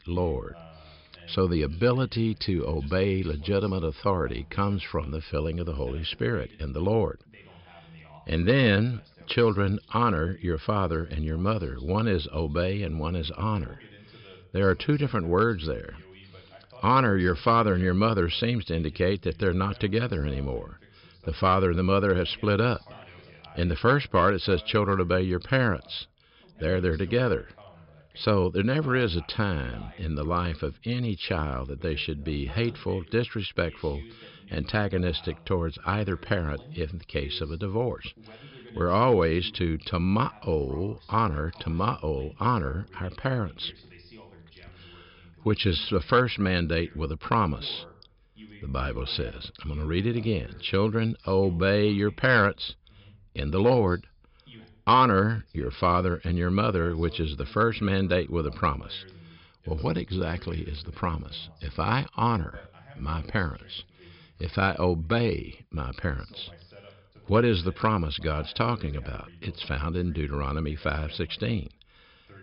Lord. So the ability to obey legitimate authority comes from the filling of the Holy Spirit in the Lord. And then, children, honor your father and your mother. One is obey and one is honor. There are two different words there. Honor your father and your mother seems to indicate that they're not together anymore. The father and the mother have split up. In the first part, it says, children, obey your parents. There, they're together. So there never is a time in the life of any child that they should be hateful, disrespectful, antagonistic towards either parent if in the case of a divorce. We're always to tamao, honor tamao, honor our parents. Which is the first mandate with a promise. The Bible says, I'm going to read it again. Children, obey your parents in the Lord honor your father and your mother which is the first mandate with a promise. Well what exactly is the promise? If I honor my parents, if I obey my parents, what is the promise God's talking about? It's found in Deuteronomy